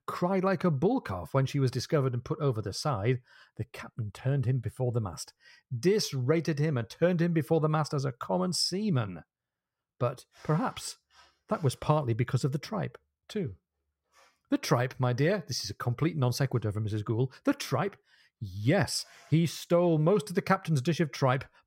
cried like a bullcalf when she was discovered and put over the side. The captain turned him before the mast, disrated him, and turned him before the mast as a common seaman. But perhaps. That was partly because of the tripe, too. The tripe, my dear. This is a complete non sequitur for Mrs. Gould. The tripe? Yes, he stole most of the captain's dish of tripe